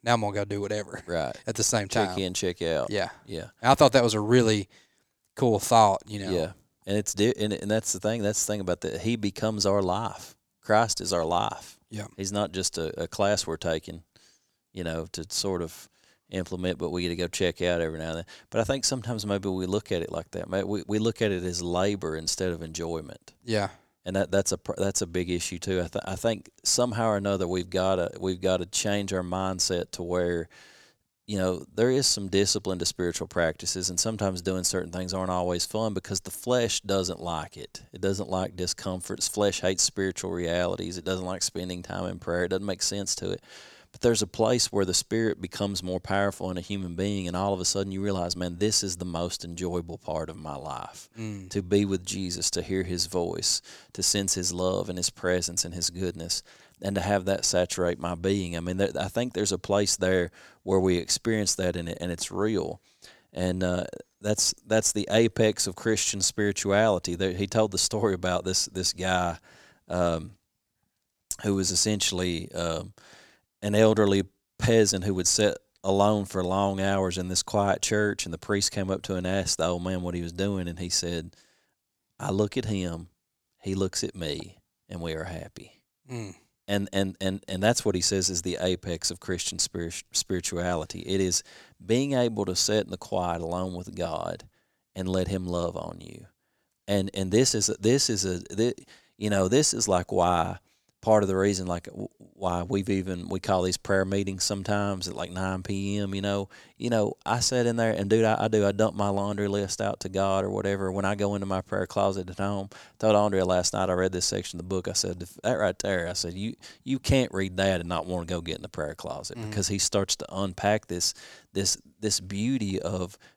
now i'm going to go do whatever. right. at the same time. check-in, check-out. yeah, yeah. And i thought that was a really cool thought, you know. Yeah. and it's, and that's the thing, that's the thing about that he becomes our life. Christ is our life. Yeah. He's not just a, a class we're taking, you know, to sort of implement, but we get to go check out every now and then. But I think sometimes maybe we look at it like that. Maybe we we look at it as labor instead of enjoyment. Yeah, and that that's a that's a big issue too. I, th- I think somehow or another we've got to we've got to change our mindset to where. You know, there is some discipline to spiritual practices, and sometimes doing certain things aren't always fun because the flesh doesn't like it. It doesn't like discomforts. Flesh hates spiritual realities. It doesn't like spending time in prayer. It doesn't make sense to it. But there's a place where the spirit becomes more powerful in a human being, and all of a sudden you realize, man, this is the most enjoyable part of my life—to mm. be with Jesus, to hear His voice, to sense His love and His presence and His goodness, and to have that saturate my being. I mean, there, I think there's a place there where we experience that, and it and it's real, and uh, that's that's the apex of Christian spirituality. There, he told the story about this this guy um, who was essentially. Um, an elderly peasant who would sit alone for long hours in this quiet church, and the priest came up to him and asked the old man what he was doing, and he said, "I look at him, he looks at me, and we are happy." Mm. And, and and and that's what he says is the apex of Christian spiri- spirituality. It is being able to sit in the quiet, alone with God, and let Him love on you. And and this is this is a this, you know this is like why part of the reason like w- why we've even we call these prayer meetings sometimes at like nine pm you know you know i sat in there and do I, I do i dump my laundry list out to god or whatever when i go into my prayer closet at home I told Andrea last night i read this section of the book i said that right there i said you you can't read that and not want to go get in the prayer closet mm-hmm. because he starts to unpack this this this beauty of